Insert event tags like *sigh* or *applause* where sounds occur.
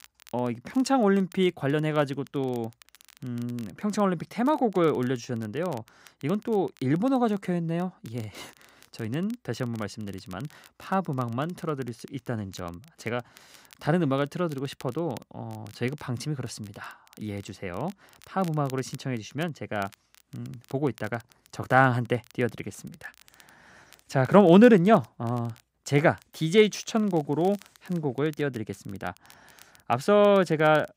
평창올림픽 관련해가지고 또 음, 평창올림픽 테마곡을 올려주셨는데요. 이건 또 일본어가 적혀있네요. 예. *laughs* 저희는 다시 한번 말씀드리지만 파 음악만 틀어드릴 수 있다는 점 제가 다른 음악을 틀어드리고 싶어도 어, 저희가 방침이 그렇습니다 이해해주세요 파 음악으로 신청해 주시면 제가 음, 보고 있다가 적당한 때 띄워드리겠습니다 자 그럼 오늘은요 어 제가 dj 추천곡으로 한 곡을 띄워드리겠습니다 앞서 제가